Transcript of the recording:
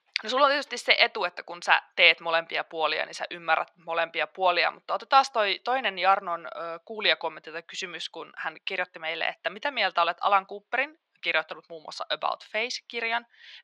No sulla on tietysti se etu, että kun sä teet molempia puolia, niin sä ymmärrät molempia puolia, mutta otetaan toi toinen Jarnon kuulijakommentti tai kysymys, kun hän kirjoitti meille, että mitä mieltä olet Alan Cooperin, kirjoittanut muun muassa About Face-kirjan,